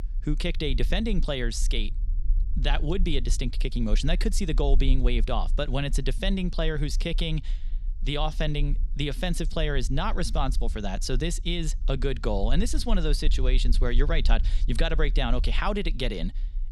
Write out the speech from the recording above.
who kicked a defending player's skate, that would be a distinct kicking motion. That could see the goal being waved off. But when it's a defending player who's kicking, the offending the offensive player is not responsible for that. So this is a good goal. And this is one of those situations where you're right, Todd. You've got to break down, okay, how did it get in?